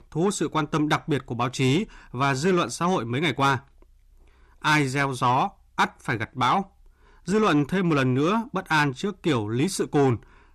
thu hút sự quan tâm đặc biệt của báo chí và dư luận xã hội mấy ngày qua. Ai gieo gió, ắt phải gặt bão. Dư luận thêm một lần nữa bất an trước kiểu lý sự cùn,